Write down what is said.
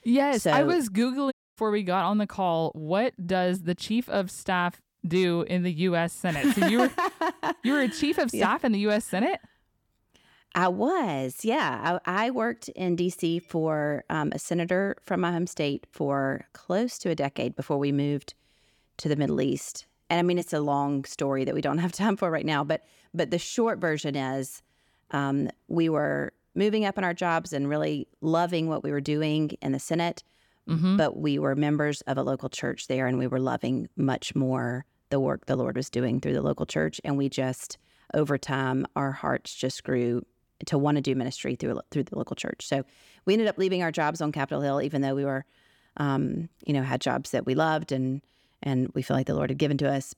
yes so- i was googling before we got on the call what does the chief of staff do in the u.s senate so you were a chief of staff yeah. in the u.s senate I was, yeah. I, I worked in D.C. for um, a senator from my home state for close to a decade before we moved to the Middle East. And I mean, it's a long story that we don't have time for right now. But, but the short version is, um, we were moving up in our jobs and really loving what we were doing in the Senate. Mm-hmm. But we were members of a local church there, and we were loving much more the work the Lord was doing through the local church. And we just, over time, our hearts just grew. To want to do ministry through through the local church, so we ended up leaving our jobs on Capitol Hill, even though we were, um, you know, had jobs that we loved and and we feel like the Lord had given to us,